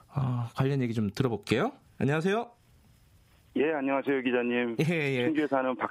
어, 관련 얘기 좀 들어볼게요. 안녕하세요. 예 안녕하세요 기자님 충주에 예, 예. 사는